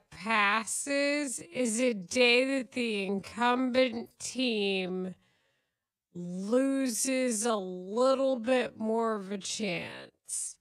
passes is a day that the incumbent team loses a little bit more of a chance.